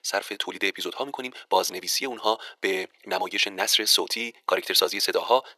صرف تولید اپیزودها ها میکنیم بازنویسی اونها به نمایش نصر صوتی، کارکترسازی صداها،